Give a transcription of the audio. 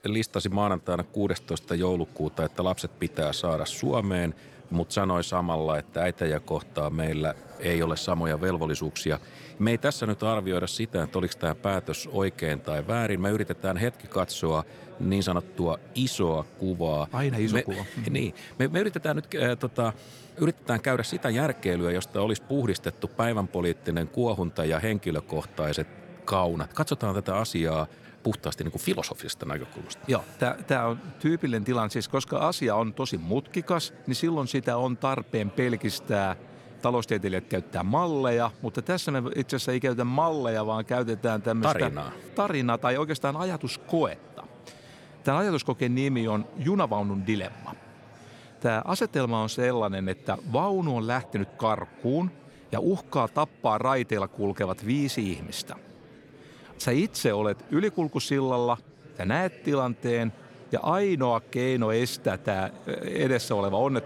listasi maanantaina 16. joulukuuta, että lapset pitää saada Suomeen, mutta sanoi samalla, että äitäjä kohtaa meillä ei ole samoja velvollisuuksia. Me ei tässä nyt arvioida sitä, että oliko tämä päätös oikein tai väärin. Me yritetään hetki katsoa niin sanottua isoa kuvaa. Aina iso me, kuva. Niin. Me, me yritetään nyt, äh, tota, yritetään käydä sitä järkeilyä, josta olisi puhdistettu päivänpoliittinen kuohunta ja henkilökohtaiset kaunat. Katsotaan tätä asiaa puhtaasti niin filosofisesta näkökulmasta. Joo. Tämä on tyypillinen tilanne siis, koska asia on tosi mutkikas, niin silloin sitä on tarpeen pelkistää – Taloustieteilijät käyttää malleja, mutta tässä me itse asiassa ei käytä malleja, vaan käytetään tämmöistä tarinaa. tarinaa tai oikeastaan ajatuskoetta. Tämän ajatuskokeen nimi on junavaunun dilemma. Tämä asetelma on sellainen, että vaunu on lähtenyt karkuun ja uhkaa tappaa raiteilla kulkevat viisi ihmistä. Sä itse olet ylikulkusillalla, sä näet tilanteen. Ja ainoa keino estää tämä edessä oleva